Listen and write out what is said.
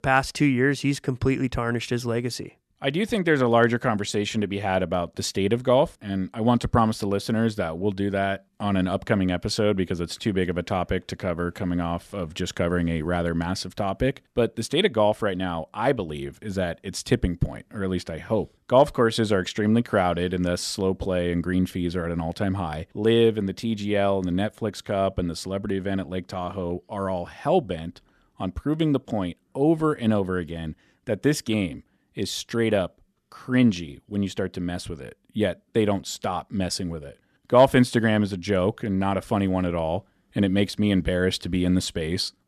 past two years he's completely tarnished his legacy i do think there's a larger conversation to be had about the state of golf and i want to promise the listeners that we'll do that on an upcoming episode because it's too big of a topic to cover coming off of just covering a rather massive topic but the state of golf right now i believe is at its tipping point or at least i hope golf courses are extremely crowded and thus slow play and green fees are at an all-time high live and the tgl and the netflix cup and the celebrity event at lake tahoe are all hell-bent on proving the point over and over again that this game is straight up cringy when you start to mess with it, yet they don't stop messing with it. Golf Instagram is a joke and not a funny one at all, and it makes me embarrassed to be in the space.